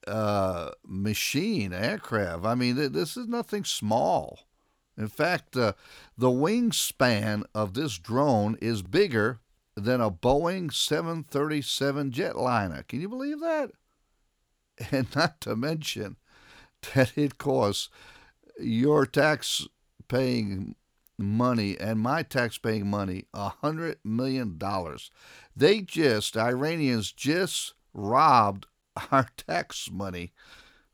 machine, aircraft. i mean, this is nothing small. In fact, uh, the wingspan of this drone is bigger than a Boeing seven thirty seven jetliner. Can you believe that? And not to mention that it costs your tax-paying money and my tax-paying money a hundred million dollars. They just Iranians just robbed our tax money,